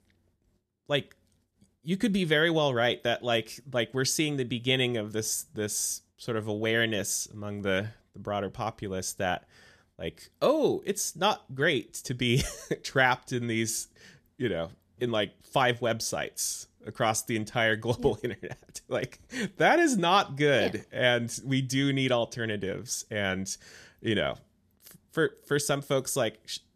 like you could be very well right that like like we're seeing the beginning of this this sort of awareness among the, the broader populace that like oh it's not great to be trapped in these you know in like five websites across the entire global yeah. internet like that is not good yeah. and we do need alternatives and you know for for some folks like